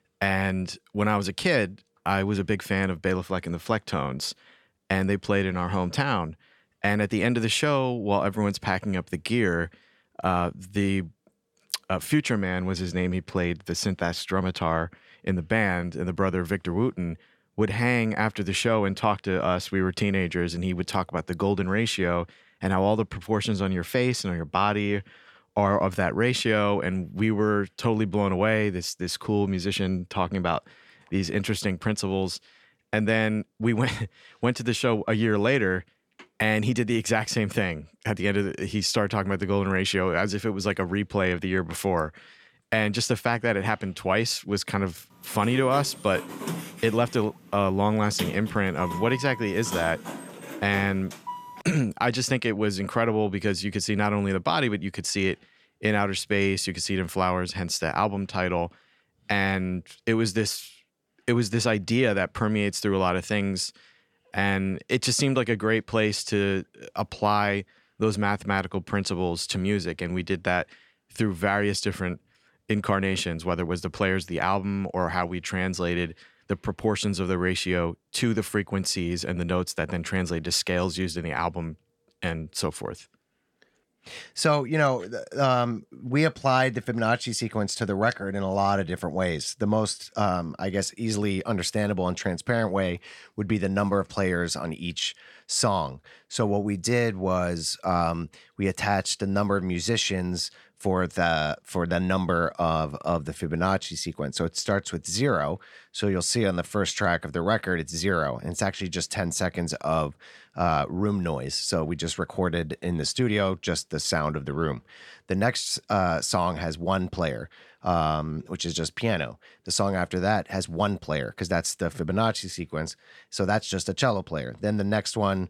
And when I was a kid, I was a big fan of Bela Fleck and the Flecktones, and they played in our hometown. And at the end of the show, while everyone's packing up the gear, uh, the uh, Future Man was his name. He played the synthastromatard in the band, and the brother Victor Wooten would hang after the show and talk to us. We were teenagers, and he would talk about the golden ratio and how all the proportions on your face and on your body are of that ratio. And we were totally blown away. This, this cool musician talking about these interesting principles. And then we went, went to the show a year later and he did the exact same thing at the end of the, he started talking about the golden ratio as if it was like a replay of the year before. And just the fact that it happened twice was kind of funny to us, but it left a, a long lasting imprint of what exactly is that. And, I just think it was incredible because you could see not only the body but you could see it in outer space, you could see it in flowers, hence the album title. And it was this it was this idea that permeates through a lot of things and it just seemed like a great place to apply those mathematical principles to music and we did that through various different incarnations whether it was the players, the album or how we translated the proportions of the ratio to the frequencies and the notes that then translate to scales used in the album and so forth? So, you know, um, we applied the Fibonacci sequence to the record in a lot of different ways. The most, um, I guess, easily understandable and transparent way would be the number of players on each song. So, what we did was um, we attached the number of musicians. For the, for the number of, of the Fibonacci sequence. So it starts with zero. So you'll see on the first track of the record, it's zero. And it's actually just 10 seconds of uh, room noise. So we just recorded in the studio just the sound of the room. The next uh, song has one player, um, which is just piano. The song after that has one player because that's the Fibonacci sequence. So that's just a cello player. Then the next one